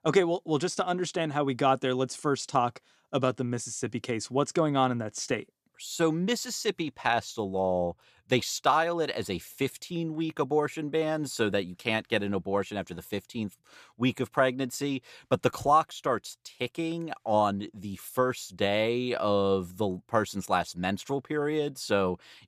Okay. Well, well. Just to understand how we got there, let's first talk about the Mississippi case. What's going on in that state? So Mississippi passed a law. They style it as a 15 week abortion ban so that you can't get an abortion after the 15th week of pregnancy. But the clock starts ticking on the first day of the person's last menstrual period. So